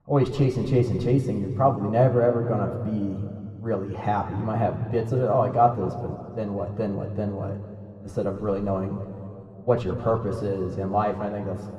always chasing chasing chasing you're probably never ever going to be really happy you might have bits of it oh i got this but then what then what then what instead of really knowing what your purpose is in life. And I think that's